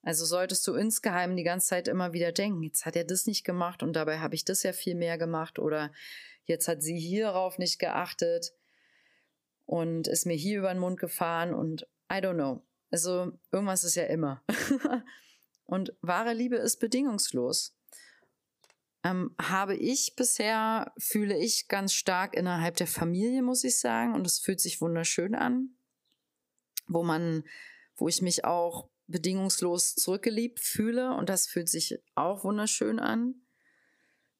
Also solltest du insgeheim die ganze Zeit immer wieder denken, jetzt hat er das nicht gemacht und dabei habe ich das ja viel mehr gemacht oder jetzt hat sie hierauf nicht geachtet. Und ist mir hier über den Mund gefahren und I don't know. Also, irgendwas ist ja immer. und wahre Liebe ist bedingungslos. Ähm, habe ich bisher, fühle ich ganz stark innerhalb der Familie, muss ich sagen. Und es fühlt sich wunderschön an. Wo man, wo ich mich auch bedingungslos zurückgeliebt fühle. Und das fühlt sich auch wunderschön an,